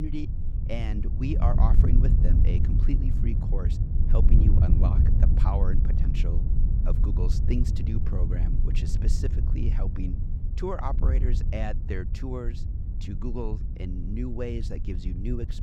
and we are offering with them a completely free course helping you unlock the power and potential of Google's things to do program, which is specifically helping tour operators add their tours to Google in new ways that gives you new